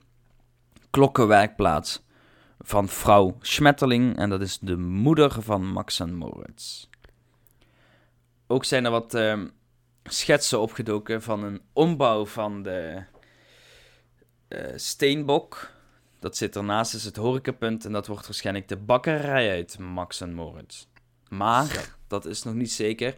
klokkenwerkplaats van vrouw Schmetterling. En dat is de moeder van Max en Moritz. Ook zijn er wat. Uh, Schetsen opgedoken van een ombouw van de uh, Steenbok. Dat zit ernaast, is het horecapunt. en dat wordt waarschijnlijk de bakkerij uit Max en Moritz. Maar dat is nog niet zeker.